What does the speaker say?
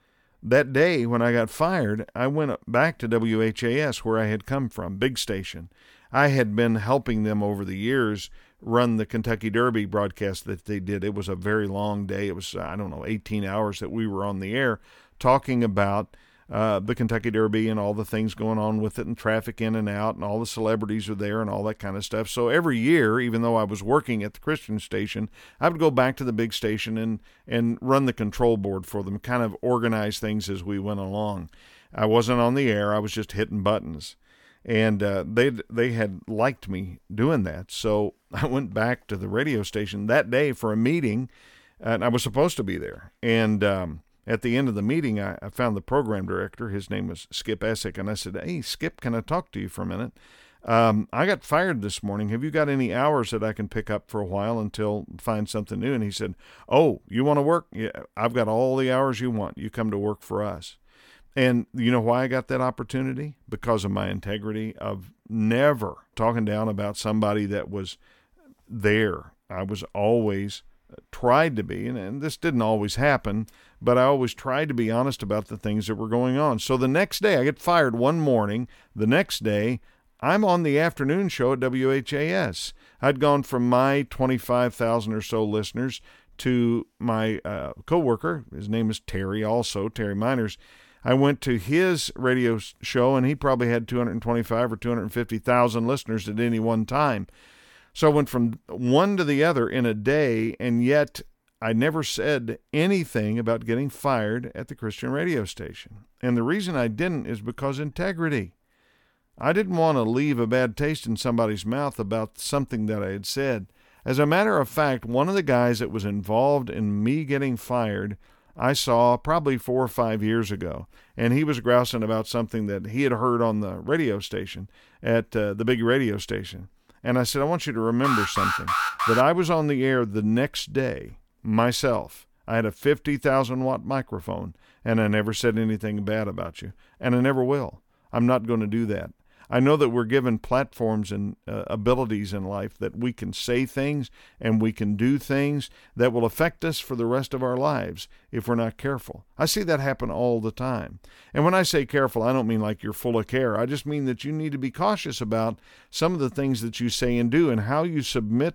That day when I got fired, I went back to WHAS where I had come from, big station. I had been helping them over the years run the Kentucky Derby broadcast that they did. It was a very long day. It was, I don't know, 18 hours that we were on the air talking about. Uh, the Kentucky Derby and all the things going on with it, and traffic in and out, and all the celebrities are there, and all that kind of stuff. So every year, even though I was working at the Christian station, I would go back to the big station and and run the control board for them, kind of organize things as we went along. I wasn't on the air; I was just hitting buttons, and uh, they they had liked me doing that. So I went back to the radio station that day for a meeting, and I was supposed to be there, and. Um, at the end of the meeting i found the program director his name was skip essick and i said hey skip can i talk to you for a minute um, i got fired this morning have you got any hours that i can pick up for a while until find something new and he said oh you want to work yeah, i've got all the hours you want you come to work for us and you know why i got that opportunity because of my integrity of never talking down about somebody that was there i was always tried to be and this didn't always happen but I always tried to be honest about the things that were going on so the next day I get fired one morning the next day I'm on the afternoon show at WHAS I'd gone from my 25,000 or so listeners to my uh co-worker his name is Terry also Terry Miners I went to his radio show and he probably had 225 or 250,000 listeners at any one time so, I went from one to the other in a day, and yet I never said anything about getting fired at the Christian radio station. And the reason I didn't is because integrity. I didn't want to leave a bad taste in somebody's mouth about something that I had said. As a matter of fact, one of the guys that was involved in me getting fired I saw probably four or five years ago, and he was grousing about something that he had heard on the radio station, at uh, the big radio station. And I said, I want you to remember something that I was on the air the next day myself. I had a 50,000 watt microphone, and I never said anything bad about you, and I never will. I'm not going to do that. I know that we're given platforms and uh, abilities in life that we can say things and we can do things that will affect us for the rest of our lives if we're not careful. I see that happen all the time. And when I say careful, I don't mean like you're full of care. I just mean that you need to be cautious about some of the things that you say and do and how you submit